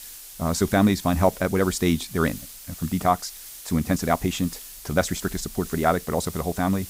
Uh, so families find help at whatever stage they're in, from detox to intensive outpatient to less restrictive support for the addict, but also for the whole family.